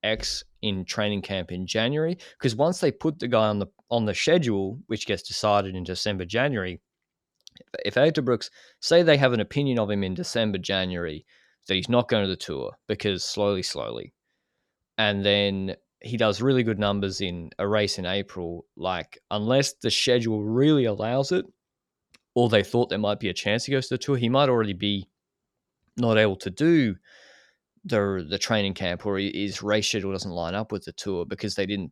X in training camp in January. Because once they put the guy on the on the schedule, which gets decided in December, January, if Editor Brooks say they have an opinion of him in December, January, that he's not going to the tour because slowly, slowly. And then. He does really good numbers in a race in April, like unless the schedule really allows it, or they thought there might be a chance to go to the tour, he might already be not able to do the the training camp or his race schedule doesn't line up with the tour because they didn't